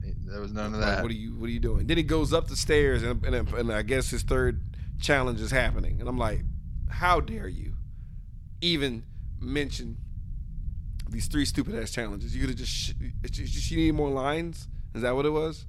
There was none he's of like, that. What are you What are you doing? Then he goes up the stairs, and, and and I guess his third challenge is happening. And I'm like, "How dare you even mention?" these three stupid-ass challenges you could have just she, she need more lines is that what it was